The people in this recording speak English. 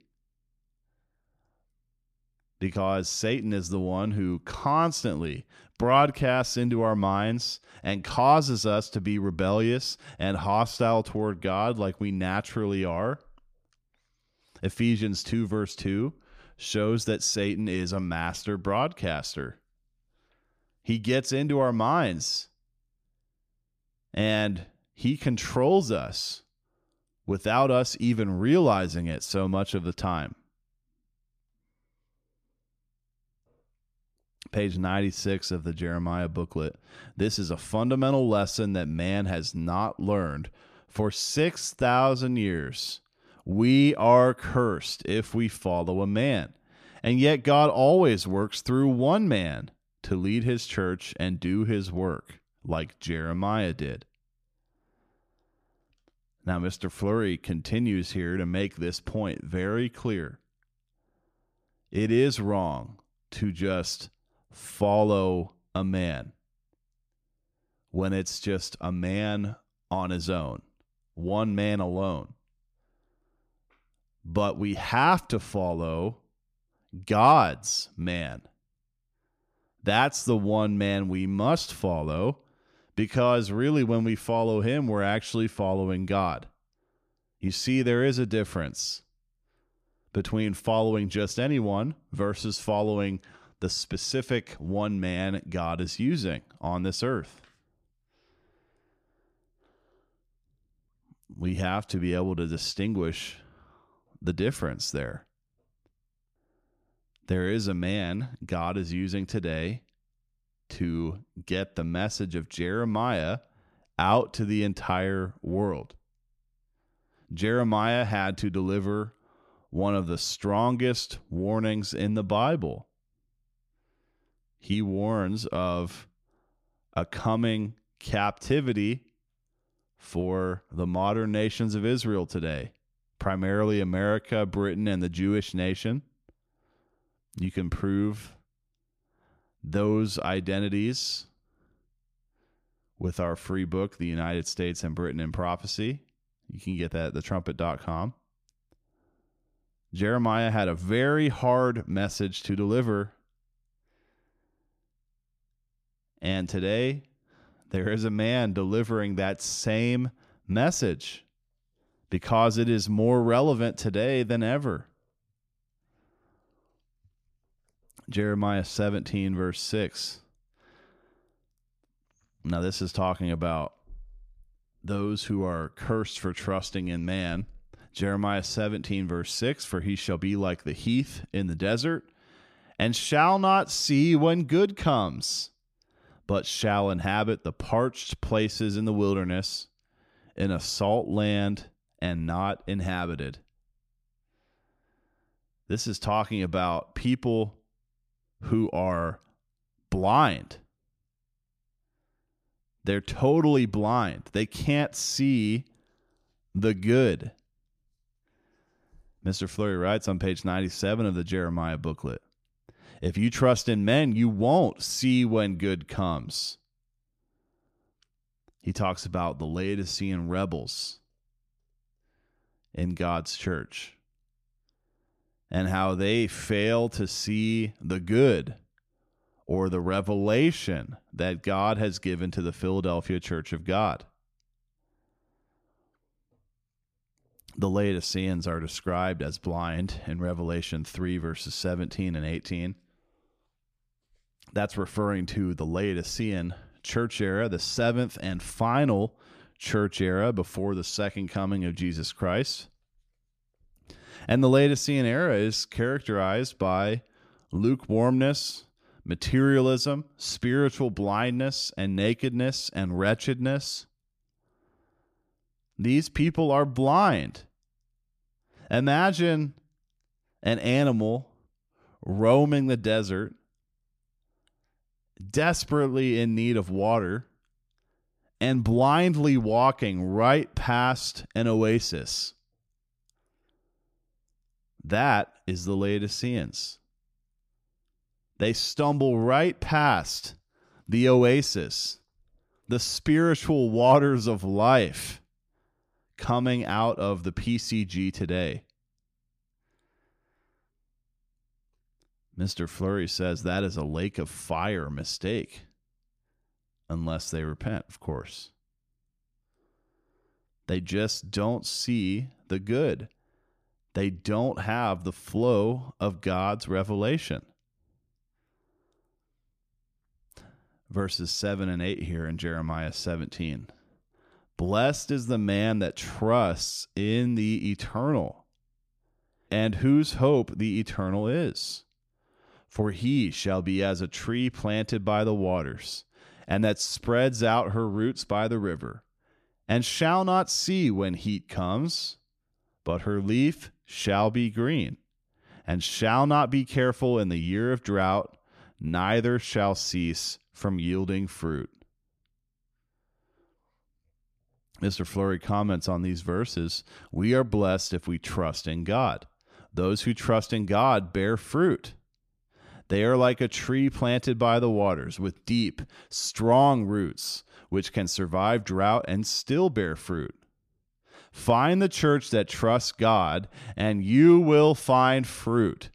because Satan is the one who constantly. Broadcasts into our minds and causes us to be rebellious and hostile toward God like we naturally are. Ephesians 2, verse 2 shows that Satan is a master broadcaster. He gets into our minds and he controls us without us even realizing it so much of the time. Page 96 of the Jeremiah booklet. This is a fundamental lesson that man has not learned for 6,000 years. We are cursed if we follow a man. And yet God always works through one man to lead his church and do his work, like Jeremiah did. Now, Mr. Flurry continues here to make this point very clear. It is wrong to just follow a man when it's just a man on his own one man alone but we have to follow God's man that's the one man we must follow because really when we follow him we're actually following God you see there is a difference between following just anyone versus following the specific one man God is using on this earth. We have to be able to distinguish the difference there. There is a man God is using today to get the message of Jeremiah out to the entire world. Jeremiah had to deliver one of the strongest warnings in the Bible. He warns of a coming captivity for the modern nations of Israel today, primarily America, Britain and the Jewish nation. You can prove those identities with our free book, The United States and Britain in Prophecy. You can get that at the trumpet.com. Jeremiah had a very hard message to deliver. And today there is a man delivering that same message because it is more relevant today than ever. Jeremiah 17, verse 6. Now, this is talking about those who are cursed for trusting in man. Jeremiah 17, verse 6 For he shall be like the heath in the desert and shall not see when good comes. But shall inhabit the parched places in the wilderness, in a salt land and not inhabited. This is talking about people who are blind. They're totally blind. They can't see the good. Mister Flurry writes on page ninety-seven of the Jeremiah booklet. If you trust in men, you won't see when good comes. He talks about the Laodicean rebels in God's church and how they fail to see the good or the revelation that God has given to the Philadelphia Church of God. The Laodiceans are described as blind in Revelation 3, verses 17 and 18. That's referring to the Laodicean church era, the seventh and final church era before the second coming of Jesus Christ. And the Laodicean era is characterized by lukewarmness, materialism, spiritual blindness, and nakedness and wretchedness. These people are blind. Imagine an animal roaming the desert, desperately in need of water, and blindly walking right past an oasis. That is the Laodiceans. They stumble right past the oasis, the spiritual waters of life. Coming out of the PCG today. Mr. Flurry says that is a lake of fire mistake. Unless they repent, of course. They just don't see the good, they don't have the flow of God's revelation. Verses 7 and 8 here in Jeremiah 17. Blessed is the man that trusts in the eternal, and whose hope the eternal is. For he shall be as a tree planted by the waters, and that spreads out her roots by the river, and shall not see when heat comes, but her leaf shall be green, and shall not be careful in the year of drought, neither shall cease from yielding fruit. Mr. Flurry comments on these verses. We are blessed if we trust in God. Those who trust in God bear fruit. They are like a tree planted by the waters with deep, strong roots, which can survive drought and still bear fruit. Find the church that trusts God, and you will find fruit.